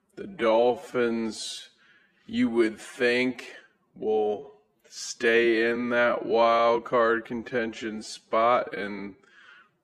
The dolphins you would think will stay in that wild card contention spot, and